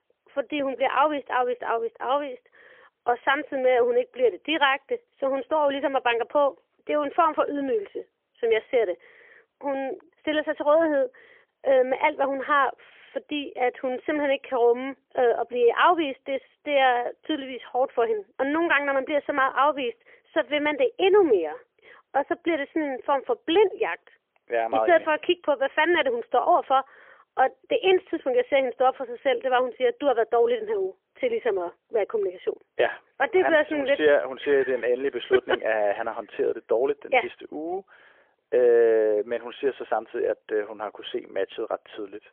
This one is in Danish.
fordi hun bliver afvist, afvist, afvist, afvist. Og samtidig med, at hun ikke bliver det direkte. Så hun står jo ligesom og banker på. Det er jo en form for ydmygelse, som jeg ser det. Hun stiller sig til rådighed øh, med alt, hvad hun har, fordi at hun simpelthen ikke kan rumme øh, at blive afvist. Det, det er tydeligvis hårdt for hende. Og nogle gange, når man bliver så meget afvist, så vil man det endnu mere. Og så bliver det sådan en form for blindjagt, ja, i stedet for at kigge på, hvad fanden er det, hun står overfor. Og det eneste tidspunkt, jeg ser hende stå op for sig selv, det var, at hun siger, at du har været dårlig den her uge, til ligesom at være i kommunikation. Ja, og, det og han, hun, lidt... siger, hun siger det den endelige beslutning, at han har håndteret det dårligt den ja. sidste uge. Øh, men hun siger så samtidig, at hun har kunne se matchet ret tidligt.